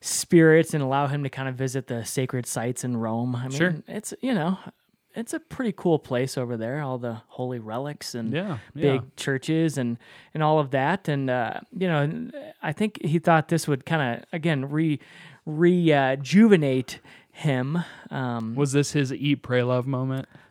spirits and allow him to kind of visit the sacred sites in Rome i mean sure. it's you know it's a pretty cool place over there, all the holy relics and yeah, yeah. big churches and, and all of that. And, uh, you know, I think he thought this would kind of, again, re, re, uh, rejuvenate him. Um, was this his eat, pray, love moment?